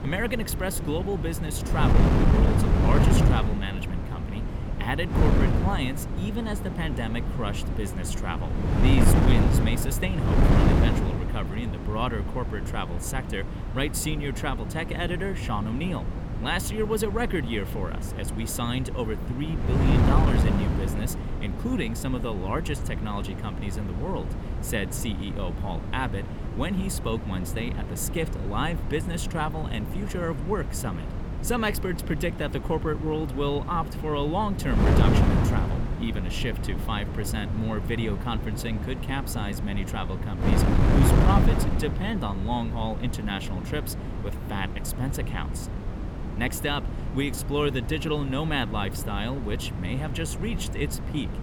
American Express Global Business Travel, the world's largest travel management company, added corporate clients even as the pandemic crushed business travel. These wins may sustain hope for an eventual recovery in the broader corporate travel sector, writes senior travel tech editor Sean O'Neill. Last year was a record year for us as we signed over three billion dollars in new business, including some of the largest technology companies in the world, said CEO Paul Abbott, when he spoke Wednesday at the Skift Live Business Travel and Future of Work Summit. Some experts predict that the corporate world will opt for a long term reduction in travel. Even a shift to 5% more video conferencing could capsize many travel companies whose profits depend on long haul international trips with fat expense accounts. Next up, we explore the digital nomad lifestyle, which may have just reached its peak.